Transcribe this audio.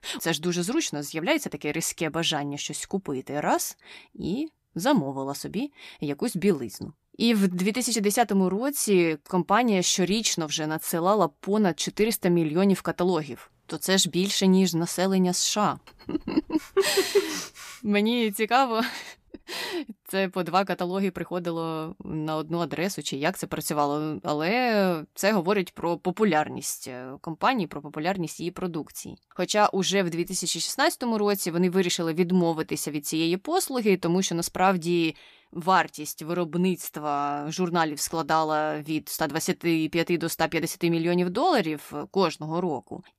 Це ж дуже зручно, з'являється таке різке бажання щось купити раз. І замовила собі якусь білизну. І в 2010 році компанія щорічно вже надсилала понад 400 мільйонів каталогів. То це ж більше, ніж населення США. Мені цікаво. Це по два каталоги приходило на одну адресу чи як це працювало. Але це говорить про популярність компанії, про популярність її продукції. Хоча уже в 2016 році вони вирішили відмовитися від цієї послуги, тому що насправді. Вартість виробництва журналів складала від 125 до 150 мільйонів доларів кожного року,